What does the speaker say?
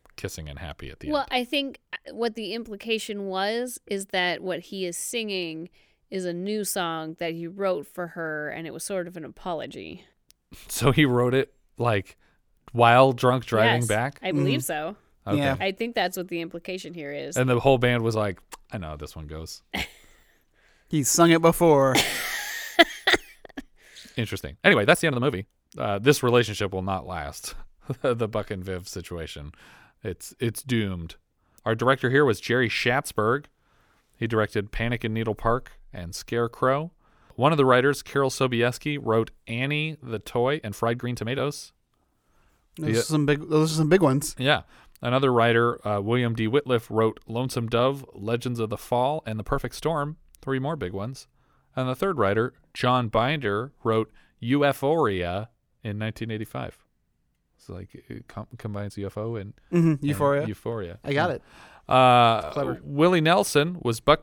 kissing and happy at the well, end. Well, I think what the implication was is that what he is singing is a new song that he wrote for her and it was sort of an apology. So he wrote it like while drunk driving yes, back? I believe mm-hmm. so. Okay. Yeah, I think that's what the implication here is. And the whole band was like, I know how this one goes. He's sung it before. interesting anyway that's the end of the movie uh, this relationship will not last the buck and viv situation it's it's doomed our director here was jerry schatzberg he directed panic in needle park and scarecrow one of the writers carol sobieski wrote annie the toy and fried green tomatoes those the, are some big those are some big ones yeah another writer uh, william d whitliff wrote lonesome dove legends of the fall and the perfect storm three more big ones and the third writer, John Binder, wrote Euphoria in 1985. It's so like it com- combines UFO and, mm-hmm. and... Euphoria. Euphoria. I got it. And, uh, Clever. Willie Nelson was Buck